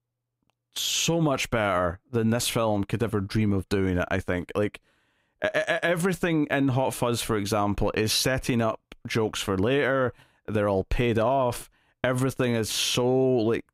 so much better than this film could ever dream of doing it, I think. Like, everything in Hot Fuzz, for example, is setting up jokes for later, they're all paid off everything is so like